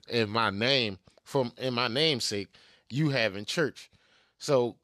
in my name. From in my namesake, you have in church. So